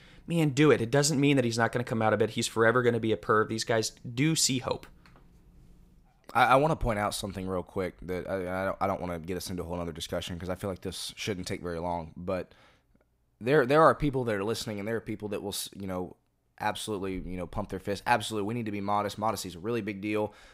man, do it. It doesn't mean that he's not going to come out of it. He's forever going to be a perv. These guys do see hope. I, I want to point out something real quick that I, I don't, I don't want to get us into a whole other discussion because I feel like this shouldn't take very long. But there, there are people that are listening, and there are people that will, you know, absolutely, you know, pump their fist. Absolutely, we need to be modest. Modesty is a really big deal.